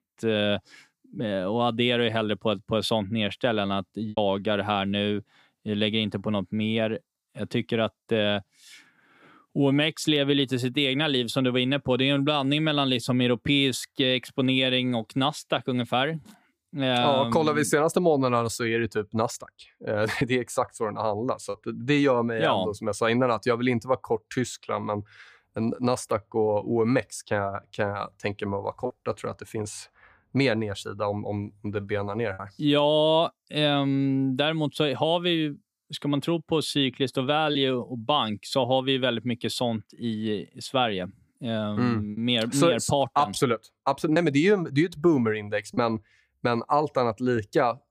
och är det hellre på, på ett sånt nedställ att jagar här nu. Vi lägger inte på något mer. Jag tycker att eh, OMX lever lite sitt egna liv. som du var inne på. Det är en blandning mellan liksom, europeisk exponering och Nasdaq, ungefär. Ja, kollar vi senaste månaderna, så är det typ Nasdaq. Det är exakt så den handlar. Så att Det gör mig ja. ändå... som Jag sa innan att jag vill inte vara kort Tyskland, men Nasdaq och OMX kan jag, kan jag tänka mig att vara korta. Jag tror att Jag Det finns mer nedsida om, om det benar ner här. Ja, um, däremot så har vi... Ska man tro på cyklist och value och bank, så har vi väldigt mycket sånt i Sverige. Mer, mm. mer så, Absolut. absolut. Nej, men det, är ju, det är ju ett boomerindex, men, men allt annat lika